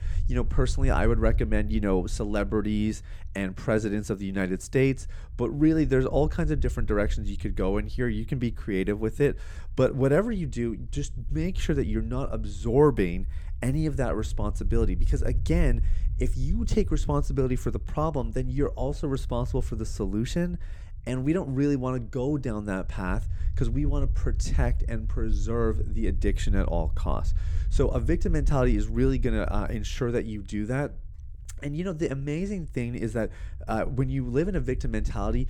you know personally i would recommend you know celebrities and presidents of the united states but really there's all kinds of different directions you could go in here you can be creative with it but whatever you do just make sure that you're not absorbing any of that responsibility because again if you take responsibility for the problem then you're also responsible for the solution and we don't really wanna go down that path because we wanna protect and preserve the addiction at all costs. So, a victim mentality is really gonna ensure that you do that and you know the amazing thing is that uh, when you live in a victim mentality